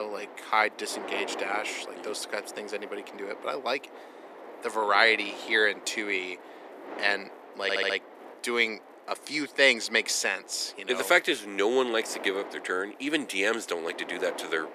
like hide, disengage, dash, like mm-hmm. those types of things. Anybody can do it. But I like the variety here in Tui, and like doing a few things makes sense. You know, and the fact is, no one likes to give up their turn. Even DMs don't like to do that to their